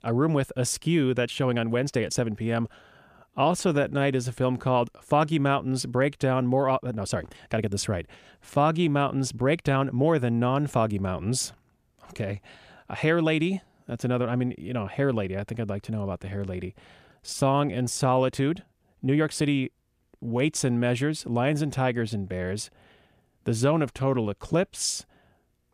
a room with a skew that's showing on Wednesday at seven PM. Also, that night is a film called Foggy Mountains Break Down More. No, sorry. Got to get this right. Foggy Mountains Break Down More Than Non Foggy Mountains. Okay. A Hair Lady. That's another. I mean, you know, Hair Lady. I think I'd like to know about the Hair Lady. Song and Solitude. New York City Weights and Measures. Lions and Tigers and Bears. The Zone of Total Eclipse.